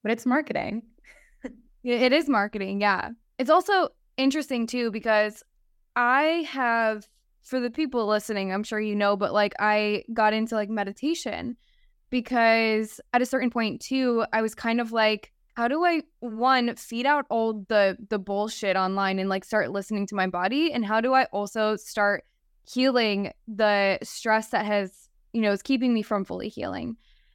but it's marketing it is marketing yeah it's also interesting too because I have for the people listening I'm sure you know but like I got into like meditation because at a certain point too I was kind of like how do I one feed out all the the bullshit online and like start listening to my body and how do I also start healing the stress that has you know is keeping me from fully healing